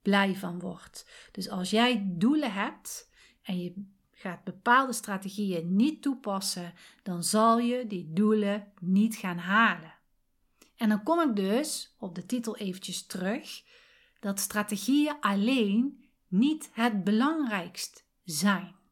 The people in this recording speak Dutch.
blij van wordt. Dus als jij doelen hebt en je gaat bepaalde strategieën niet toepassen, dan zal je die doelen niet gaan halen. En dan kom ik dus op de titel eventjes terug dat strategieën alleen niet het belangrijkst zijn.